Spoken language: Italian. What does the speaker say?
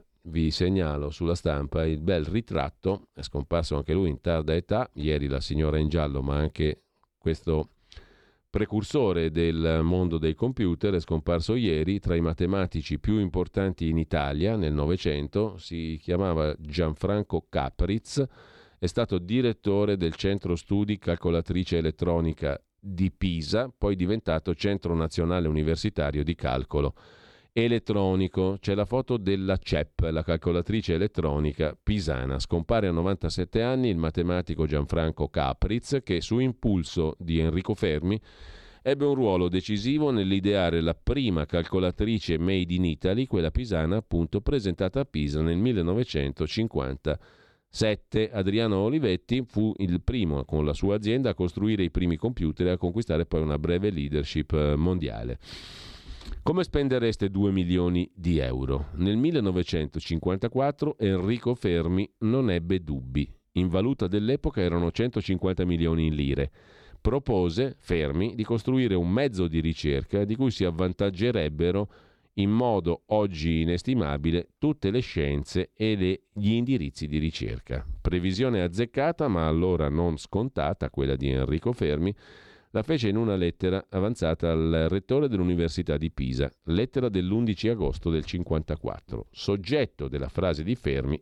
vi segnalo sulla stampa il bel ritratto, è scomparso anche lui in tarda età, ieri la signora in giallo, ma anche questo precursore del mondo dei computer è scomparso ieri tra i matematici più importanti in Italia nel Novecento, si chiamava Gianfranco Capritz, è stato direttore del Centro Studi Calcolatrice Elettronica di Pisa, poi diventato Centro Nazionale Universitario di Calcolo. Elettronico, c'è la foto della CEP, la calcolatrice elettronica pisana. Scompare a 97 anni il matematico Gianfranco Capriz, che su impulso di Enrico Fermi ebbe un ruolo decisivo nell'ideare la prima calcolatrice made in Italy, quella pisana, appunto presentata a Pisa nel 1957. Adriano Olivetti fu il primo con la sua azienda a costruire i primi computer e a conquistare poi una breve leadership mondiale. Come spendereste 2 milioni di euro? Nel 1954 Enrico Fermi non ebbe dubbi. In valuta dell'epoca erano 150 milioni in lire. Propose, Fermi, di costruire un mezzo di ricerca di cui si avvantaggerebbero, in modo oggi inestimabile, tutte le scienze e gli indirizzi di ricerca. Previsione azzeccata, ma allora non scontata, quella di Enrico Fermi. La fece in una lettera avanzata al rettore dell'Università di Pisa, lettera dell'11 agosto del 54. Soggetto della frase di Fermi